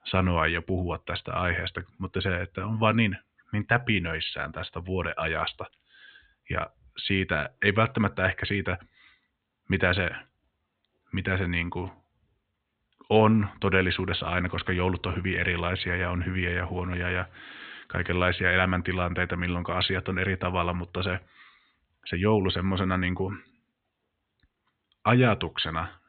sanoa ja puhua tästä aiheesta. Mutta se, että on vaan niin, niin täpinöissään tästä vuodenajasta ja siitä, ei välttämättä ehkä siitä, mitä se. Mitä se niin kuin, on todellisuudessa aina, koska joulut on hyvin erilaisia ja on hyviä ja huonoja ja kaikenlaisia elämäntilanteita, milloin asiat on eri tavalla, mutta se, se joulu semmoisena niin ajatuksena